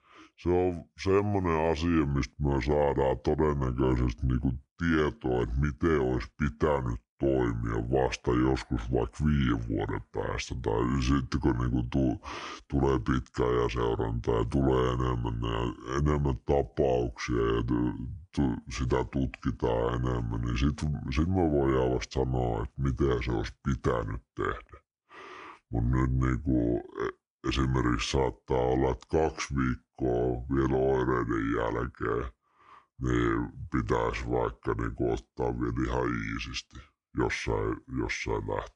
se on semmoinen asia, mistä me saadaan todennäköisesti niinku tietoa, että miten olisi pitänyt toimia vasta joskus vaikka viiden vuoden päästä, tai sitten kun niinku tu- tulee pitkä ja ja tulee enemmän, enemmän tapauksia ja tu- sitä tutkitaan enemmän, niin sitten sit me voidaan vasta sanoa, että miten se olisi pitänyt tehdä. Mutta nyt niinku, esimerkiksi saattaa olla, että kaksi viikkoa vielä oireiden jälkeen, niin pitäisi vaikka niin ottaa vielä ihan iisisti jossain, jossain